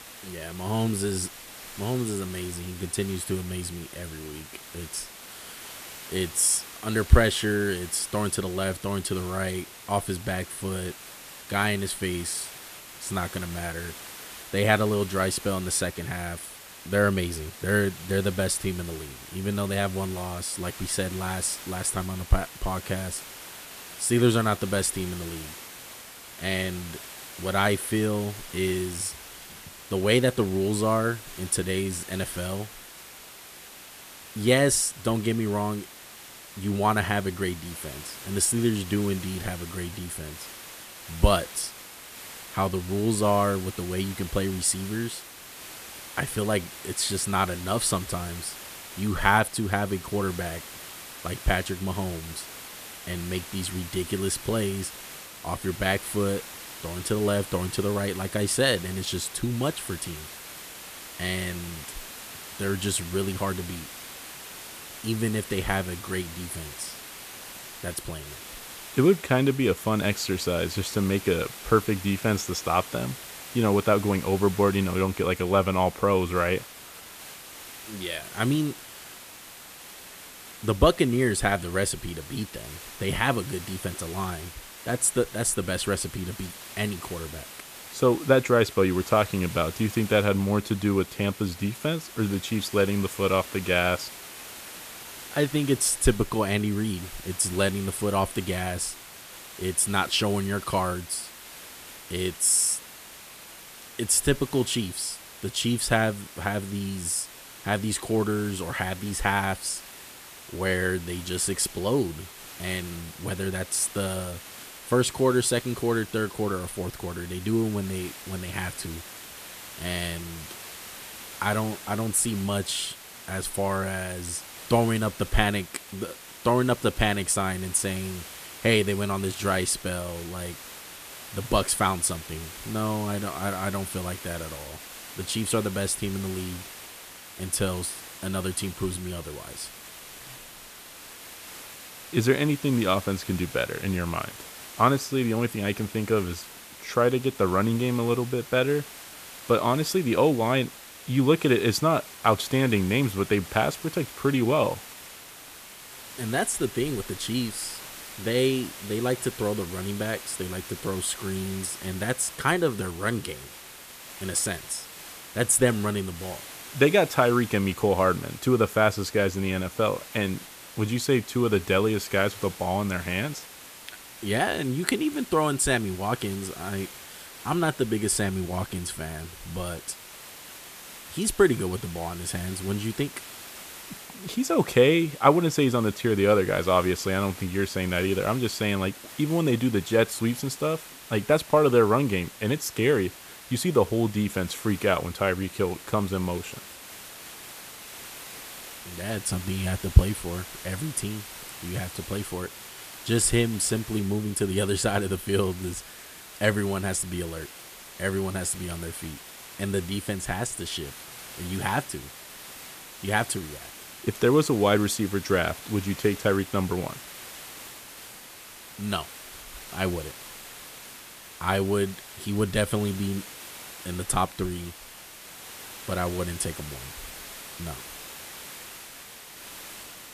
Yeah, Mahomes is Mahomes is amazing. He continues to amaze me every week. It's it's under pressure. It's throwing to the left, throwing to the right, off his back foot, guy in his face. It's not gonna matter. They had a little dry spell in the second half they're amazing. They're they're the best team in the league. Even though they have one loss, like we said last last time on the podcast, Steelers are not the best team in the league. And what I feel is the way that the rules are in today's NFL. Yes, don't get me wrong, you want to have a great defense and the Steelers do indeed have a great defense. But how the rules are with the way you can play receivers I feel like it's just not enough sometimes. You have to have a quarterback like Patrick Mahomes and make these ridiculous plays off your back foot, throwing to the left, throwing to the right. Like I said, and it's just too much for teams. And they're just really hard to beat, even if they have a great defense that's playing them. It would kind of be a fun exercise just to make a perfect defense to stop them. You know, without going overboard, you know, you don't get like eleven all pros, right? Yeah. I mean the Buccaneers have the recipe to beat them. They have a good defensive line. That's the that's the best recipe to beat any quarterback. So that dry spell you were talking about, do you think that had more to do with Tampa's defense or the Chiefs letting the foot off the gas? I think it's typical Andy Reid. It's letting the foot off the gas. It's not showing your cards. It's it's typical chiefs the chiefs have have these have these quarters or have these halves where they just explode and whether that's the first quarter second quarter third quarter or fourth quarter they do it when they when they have to and i don't i don't see much as far as throwing up the panic throwing up the panic sign and saying hey they went on this dry spell like the Bucks found something. No, I don't. I I don't feel like that at all. The Chiefs are the best team in the league until another team proves me otherwise. Is there anything the offense can do better in your mind? Honestly, the only thing I can think of is try to get the running game a little bit better. But honestly, the O line—you look at it—it's not outstanding names, but they pass protect pretty well. And that's the thing with the Chiefs. They they like to throw the running backs, they like to throw screens, and that's kind of their run game in a sense. That's them running the ball. They got Tyreek and Micole Hardman, two of the fastest guys in the NFL. And would you say two of the deadliest guys with the ball in their hands? Yeah, and you can even throw in Sammy Watkins. I I'm not the biggest Sammy Watkins fan, but he's pretty good with the ball in his hands. When did you think? He's okay. I wouldn't say he's on the tier of the other guys. Obviously, I don't think you're saying that either. I'm just saying, like, even when they do the jet sweeps and stuff, like that's part of their run game, and it's scary. You see the whole defense freak out when Tyreek Hill comes in motion. That's something you have to play for. Every team, you have to play for it. Just him simply moving to the other side of the field is everyone has to be alert. Everyone has to be on their feet, and the defense has to shift. You have to, you have to react. If there was a wide receiver draft, would you take Tyreek number one? No, I wouldn't. I would, he would definitely be in the top three, but I wouldn't take him one. No.